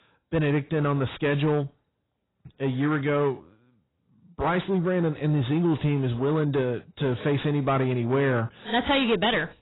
benedictine on the schedule a year ago bryce lee brandon and this eagles team is willing to to face anybody anywhere that's how you get better